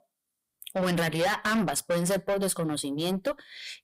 o en realidad ambas pueden ser por desconocimiento